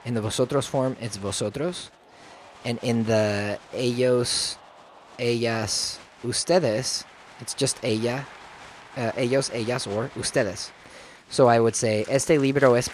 In the Vosotros form, it's Vosotros. And in the Ellos, Ellas, Ustedes, it's just Ella, uh, Ellos, Ellas, or Ustedes. So I would say, Este libro es